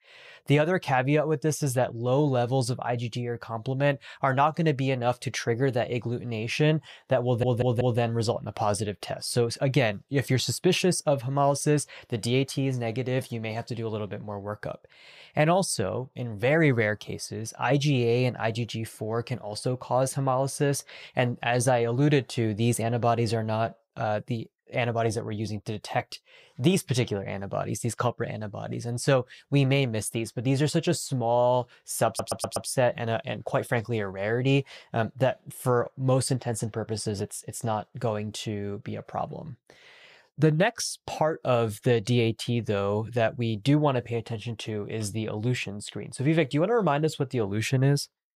The other caveat with this is that low levels of IgG or complement are not going to be enough to trigger that agglutination that will then result in a positive test. So, again, if you're suspicious of hemolysis, the DAT is negative, you may have to do a little bit more workup. And also, in very rare cases, IgA and IgG4 can also cause hemolysis. And as I alluded to, these antibodies are not uh, the Antibodies that we're using to detect these particular antibodies, these culprit antibodies, and so we may miss these. But these are such a small subset, and, a, and quite frankly, a rarity um, that for most intents and purposes, it's it's not going to be a problem. The next part of the DAT, though, that we do want to pay attention to is the elution screen. So, Vivek, do you want to remind us what the elution is?